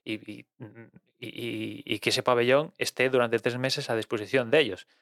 y, y, y que ese pabellón esté durante tres meses a disposición de ellos,